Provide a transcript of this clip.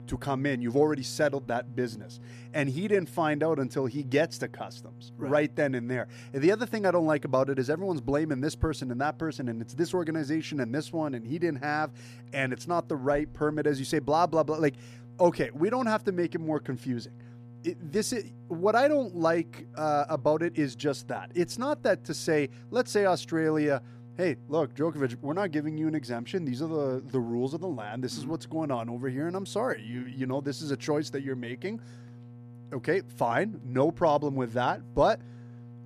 to come in. You've already settled that business and he didn't find out until he gets to customs right, right then and there. And the other thing I don't like about it is everyone's blaming this person and that person and it's this organization and this one and he didn't have and it's not the right permit as you say blah blah blah like okay, we don't have to make it more confusing. This is what I don't like uh, about it is just that it's not that to say let's say Australia hey look Djokovic we're not giving you an exemption these are the the rules of the land this mm-hmm. is what's going on over here and I'm sorry you you know this is a choice that you're making okay fine no problem with that but